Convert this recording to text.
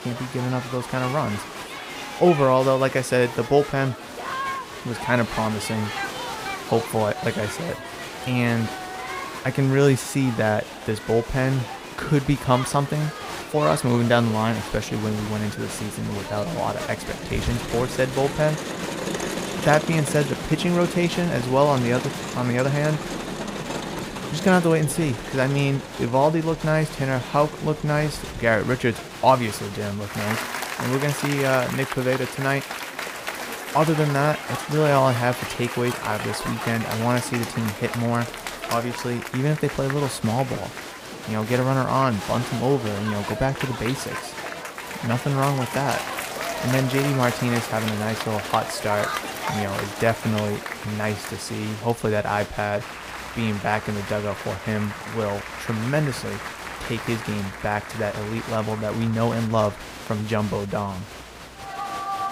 be giving up those kind of runs overall though like i said the bullpen was kind of promising hopeful, like i said and i can really see that this bullpen could become something for us moving down the line especially when we went into the season without a lot of expectations for said bullpen that being said the pitching rotation as well on the other t- on the other hand just gonna have to wait and see because I mean Ivaldi looked nice Tanner Houck looked nice Garrett Richards obviously didn't look nice and we're gonna see uh Nick Paveda tonight other than that that's really all I have for takeaways out of this weekend I want to see the team hit more obviously even if they play a little small ball you know get a runner on bunt him over and you know go back to the basics nothing wrong with that and then JD Martinez having a nice little hot start you know is definitely nice to see hopefully that iPad being back in the dugout for him will tremendously take his game back to that elite level that we know and love from jumbo dong